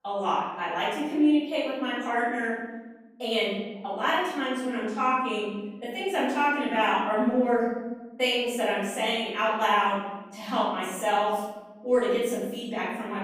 a lot. I like to communicate with my partner and a lot of times when I'm talking, the things I'm talking about are more things that I'm saying out loud to help myself or to get some feedback from my